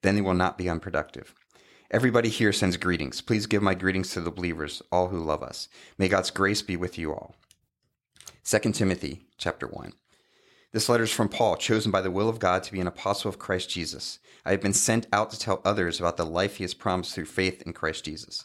then they will not be unproductive everybody here sends greetings please give my greetings to the believers all who love us may god's grace be with you all 2 timothy chapter 1 this letter is from paul chosen by the will of god to be an apostle of christ jesus i have been sent out to tell others about the life he has promised through faith in christ jesus